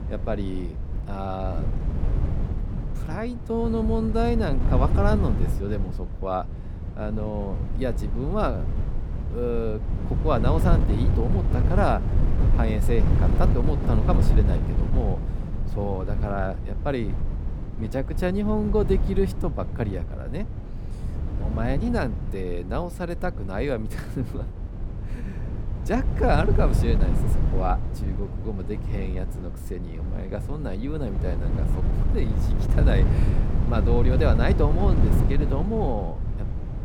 やっぱりあプライドの問題なんか分からんのですよでもそこは。あのいや自分はうーここは直さんでいいと思ったから反映せえへんかったって思ったのかもしれないけどもそうだからやっぱり。めちゃくちゃゃく日本語できる人ばっかかりやからねお前になんて直されたくないわみたいなの は若干あるかもしれないですそこは中国語もできへんやつのくせにお前がそんなん言うなみたいなのがそこまで意地汚いまあ同僚ではないと思うんですけれども